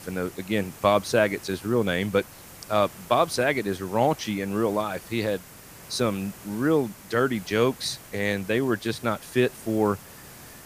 And again, Bob Saget's his real name, but uh, Bob Saget is raunchy in real life. He had some real dirty jokes and they were just not fit for